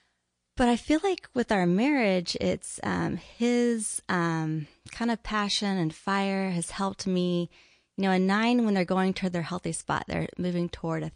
but i feel like with our marriage it's um his um kind of passion and fire has helped me you know a nine when they're going toward their healthy spot they're moving toward a